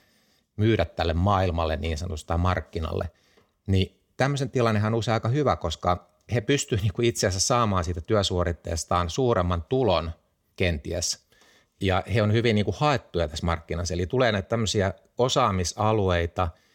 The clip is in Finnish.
myydä tälle maailmalle niin sanotusta markkinalle, niin tämmöisen tilannehan on usein aika hyvä, koska he pystyvät niin kuin itse asiassa saamaan siitä työsuoritteestaan suuremman tulon kenties, ja he on hyvin niin kuin haettuja tässä markkinassa, eli tulee näitä tämmöisiä osaamisalueita,